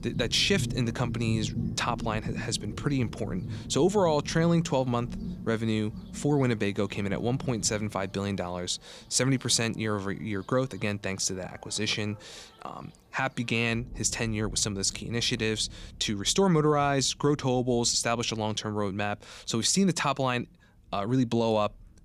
th- that shift in the company's top line ha- has been pretty important. So, overall, trailing 12-month. Revenue for Winnebago came in at $1.75 billion, 70% year over year growth, again, thanks to the acquisition. Um, HAP began his tenure with some of those key initiatives to restore motorized, grow towables, establish a long term roadmap. So we've seen the top line uh, really blow up